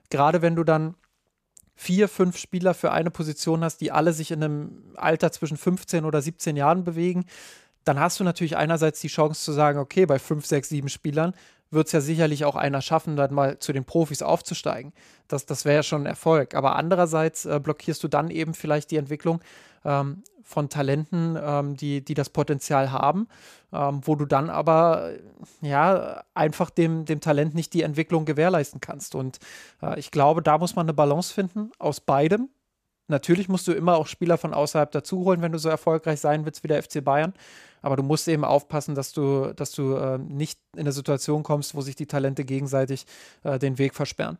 gerade wenn du dann vier, fünf Spieler für eine Position hast, die alle sich in einem Alter zwischen 15 oder 17 Jahren bewegen, dann hast du natürlich einerseits die Chance zu sagen, okay, bei fünf, sechs, sieben Spielern wird es ja sicherlich auch einer schaffen, dann mal zu den Profis aufzusteigen. Das, das wäre ja schon ein Erfolg. Aber andererseits blockierst du dann eben vielleicht die Entwicklung. Von Talenten, die, die das Potenzial haben, wo du dann aber ja, einfach dem, dem Talent nicht die Entwicklung gewährleisten kannst. Und ich glaube, da muss man eine Balance finden aus beidem. Natürlich musst du immer auch Spieler von außerhalb dazu holen, wenn du so erfolgreich sein willst wie der FC Bayern. Aber du musst eben aufpassen, dass du, dass du nicht in eine Situation kommst, wo sich die Talente gegenseitig den Weg versperren.